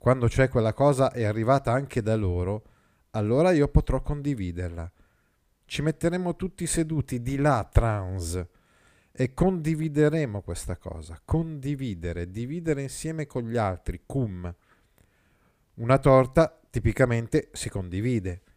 quando cioè quella cosa è arrivata anche da loro, allora io potrò condividerla. Ci metteremo tutti seduti di là, trans. E condivideremo questa cosa, condividere, dividere insieme con gli altri, cum. Una torta tipicamente si condivide.